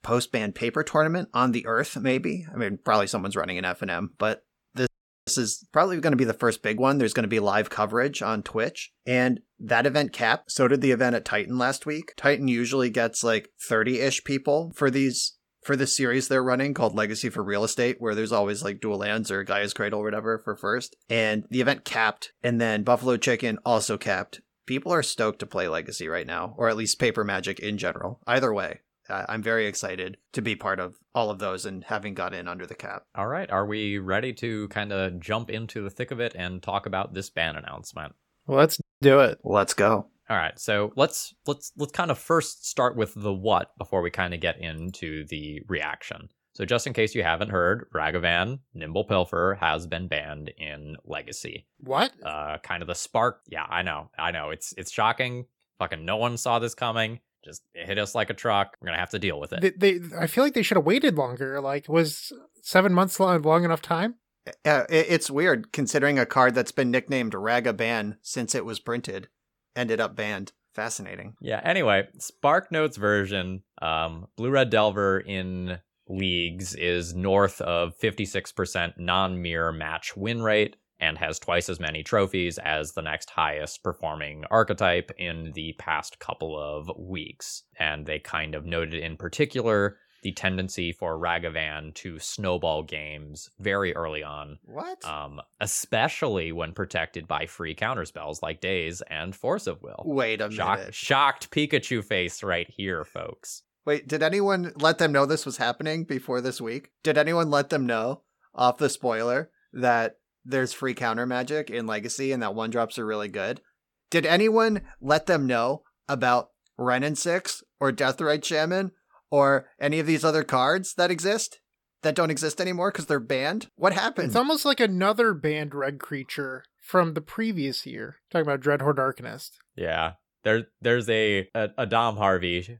post-ban paper tournament on the earth maybe. I mean probably someone's running an FNM, but this is probably going to be the first big one. There's going to be live coverage on Twitch and that event cap, so did the event at Titan last week. Titan usually gets like 30-ish people for these for the series they're running called legacy for real estate where there's always like dual lands or guy's cradle or whatever for first and the event capped and then buffalo chicken also capped people are stoked to play legacy right now or at least paper magic in general either way i'm very excited to be part of all of those and having got in under the cap all right are we ready to kind of jump into the thick of it and talk about this ban announcement let's do it let's go all right. So, let's let's let's kind of first start with the what before we kind of get into the reaction. So, just in case you haven't heard, Ragavan, Nimble Pilfer, has been banned in Legacy. What? Uh, kind of the spark. Yeah, I know. I know. It's it's shocking. Fucking no one saw this coming. Just hit us like a truck. We're going to have to deal with it. They, they I feel like they should have waited longer. Like was 7 months long enough time? Uh, it's weird considering a card that's been nicknamed Ragaban since it was printed. Ended up banned. Fascinating. Yeah. Anyway, Spark Notes version, um, Blue Red Delver in leagues is north of 56% non-mirror match win rate and has twice as many trophies as the next highest performing archetype in the past couple of weeks. And they kind of noted in particular the tendency for ragavan to snowball games very early on what um, especially when protected by free counter spells like days and force of will wait a minute Shock, shocked pikachu face right here folks wait did anyone let them know this was happening before this week did anyone let them know off the spoiler that there's free counter magic in legacy and that one drops are really good did anyone let them know about renin 6 or deathrite shaman or any of these other cards that exist that don't exist anymore because they're banned? What happened? It's almost like another banned red creature from the previous year talking about Dreadhorde Arcanist. Yeah. There, there's a, a, a Dom Harvey